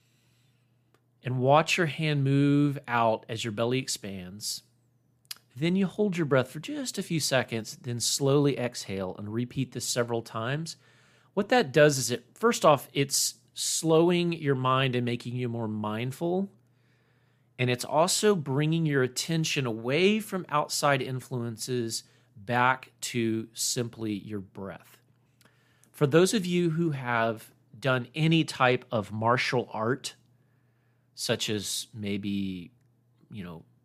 and watch your hand move out as your belly expands. Then you hold your breath for just a few seconds, then slowly exhale and repeat this several times. What that does is it, first off, it's slowing your mind and making you more mindful. And it's also bringing your attention away from outside influences back to simply your breath. For those of you who have done any type of martial art, such as maybe, you know,